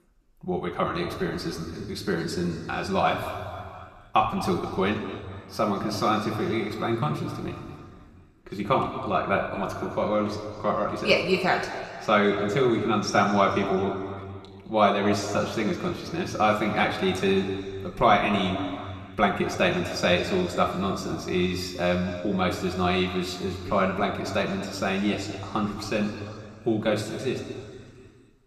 what we're currently experiencing as life up until the point someone can scientifically explain conscience to me. Because you can't, like that article quite rightly said. Yeah, you can't. So until we can understand why people, why there is such thing as consciousness, I think actually to apply any... Blanket statement to say it's all stuff and nonsense is um almost as naive as, as applying a blanket statement to saying, yes, 100% all ghosts exist.